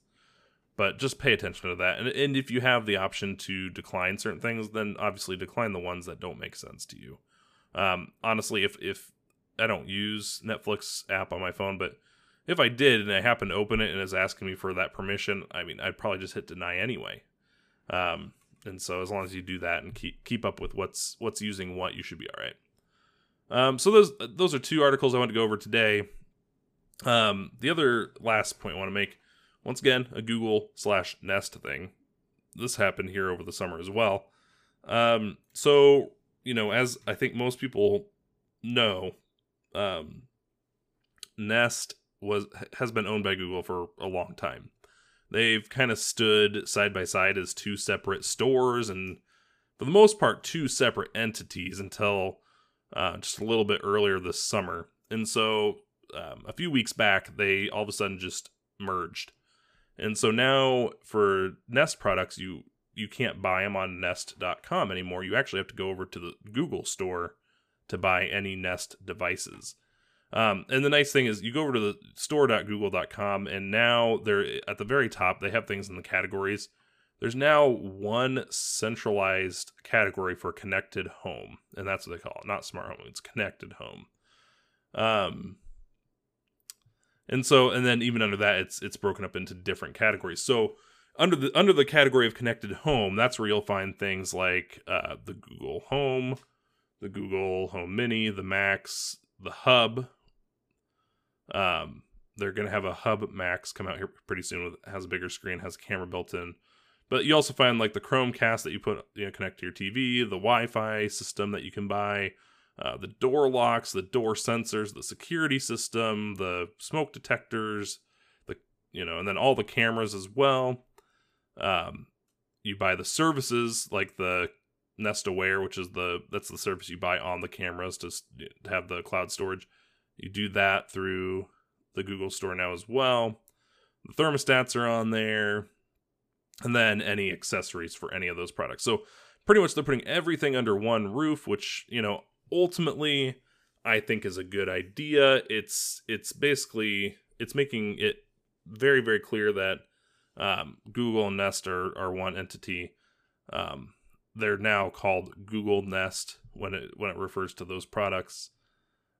but just pay attention to that and, and if you have the option to decline certain things then obviously decline the ones that don't make sense to you um, honestly if if I don't use Netflix app on my phone but if i did and I happened to open it and it's asking me for that permission i mean i'd probably just hit deny anyway um, and so as long as you do that and keep keep up with what's what's using what you should be all right um, so those, those are two articles i want to go over today um, the other last point i want to make once again a google slash nest thing this happened here over the summer as well um, so you know as i think most people know um, nest was has been owned by Google for a long time. They've kind of stood side by side as two separate stores and, for the most part, two separate entities until uh, just a little bit earlier this summer. And so, um, a few weeks back, they all of a sudden just merged. And so now, for Nest products, you you can't buy them on Nest.com anymore. You actually have to go over to the Google Store to buy any Nest devices. Um, and the nice thing is you go over to the store.google.com and now they're at the very top they have things in the categories there's now one centralized category for connected home and that's what they call it not smart home it's connected home um, and so and then even under that it's it's broken up into different categories so under the under the category of connected home that's where you'll find things like uh, the google home the google home mini the max the hub um they're gonna have a hub max come out here pretty soon with has a bigger screen has a camera built in but you also find like the chromecast that you put you know connect to your tv the wi-fi system that you can buy uh, the door locks the door sensors the security system the smoke detectors the you know and then all the cameras as well um you buy the services like the nest aware which is the that's the service you buy on the cameras to, to have the cloud storage you do that through the Google Store now as well. The thermostats are on there, and then any accessories for any of those products. So pretty much they're putting everything under one roof, which you know ultimately I think is a good idea. It's it's basically it's making it very very clear that um, Google and Nest are, are one entity. Um, they're now called Google Nest when it when it refers to those products.